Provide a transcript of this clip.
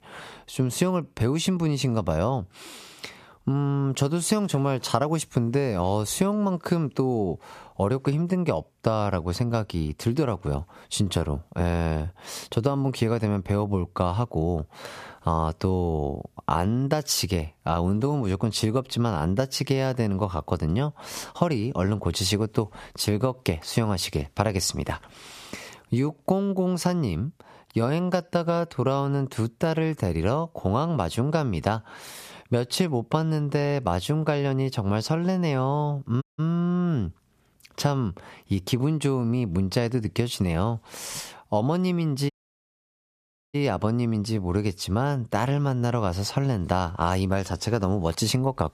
좀 수영을 배우신 분이신가봐요. 음, 저도 수영 정말 잘하고 싶은데, 어, 수영만큼 또 어렵고 힘든 게 없다라고 생각이 들더라고요. 진짜로. 예. 저도 한번 기회가 되면 배워볼까 하고, 아 어, 또, 안 다치게, 아, 운동은 무조건 즐겁지만 안 다치게 해야 되는 것 같거든요. 허리 얼른 고치시고 또 즐겁게 수영하시길 바라겠습니다. 6004님, 여행 갔다가 돌아오는 두 딸을 데리러 공항 마중 갑니다. 며칠 못 봤는데, 마중 관련이 정말 설레네요. 음. 참, 이 기분 좋음이 문자에도 느껴지네요. 어머님인지 아버님인지 모르겠지만, 딸을 만나러 가서 설렌다. 아, 이말 자체가 너무 멋지신 것